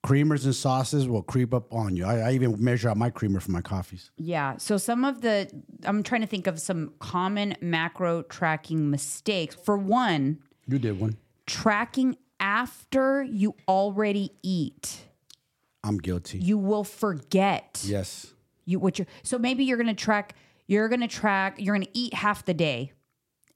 Creamers and sauces will creep up on you. I, I even measure out my creamer for my coffees. Yeah. So, some of the, I'm trying to think of some common macro tracking mistakes. For one, you did one tracking after you already eat. I'm guilty. You will forget. Yes. You what you so maybe you're gonna track. You're gonna track. You're gonna eat half the day,